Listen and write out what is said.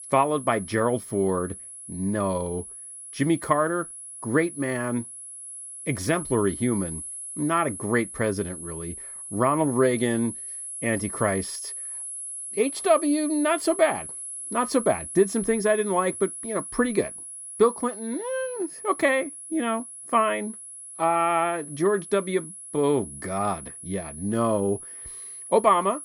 Followed by Gerald Ford. No. Jimmy Carter, great man, exemplary human. Not a great president, really. Ronald Reagan, Antichrist. H.W., not so bad. Not so bad. Did some things I didn't like, but, you know, pretty good. Bill Clinton, eh, okay, you know, fine. Uh, George W. Oh God, yeah, no. Obama,